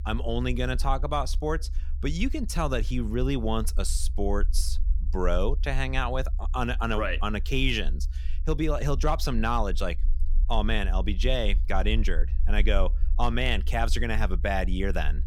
I'm only going to talk about sports, but you can tell that he really wants a sports bro to hang out with on on a, right. on occasions. He'll be like he'll drop some knowledge like, "Oh man, LBJ got injured." And I go, "Oh man, Cavs are going to have a bad year then."